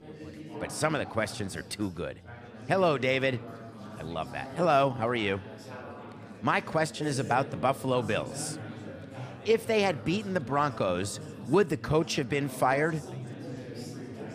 But some of the questions are too good. Hello, David. I love that. Hello, how are you? My question is about the Buffalo Bills. If they had beaten the Broncos, would the coach have been fired?